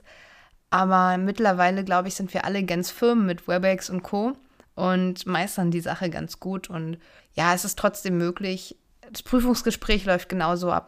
Aber mittlerweile, glaube ich, sind wir alle ganz Firmen mit Webex und Co. und meistern die Sache ganz gut. Und ja, es ist trotzdem möglich. Das Prüfungsgespräch läuft genauso ab,